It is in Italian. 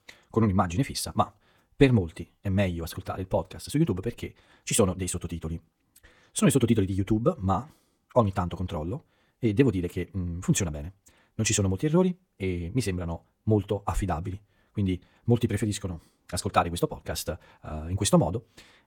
con un'immagine fissa ma per molti è meglio ascoltare il podcast su youtube perché ci sono dei sottotitoli sono i sottotitoli di youtube ma ogni tanto controllo e devo dire che mm, funziona bene non ci sono molti errori e mi sembrano molto affidabili quindi molti preferiscono ascoltare questo podcast uh, in questo modo